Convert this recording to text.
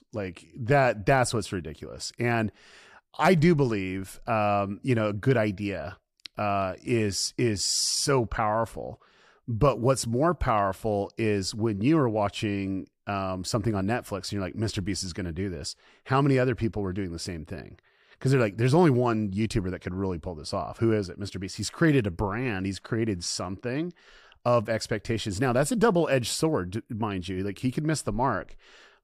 like that that's what's ridiculous and i do believe um, you know a good idea uh, is is so powerful but what's more powerful is when you are watching um, something on netflix and you're like mr beast is going to do this how many other people were doing the same thing Because they're like, there's only one YouTuber that could really pull this off. Who is it, Mr. Beast? He's created a brand, he's created something of expectations. Now, that's a double edged sword, mind you. Like, he could miss the mark,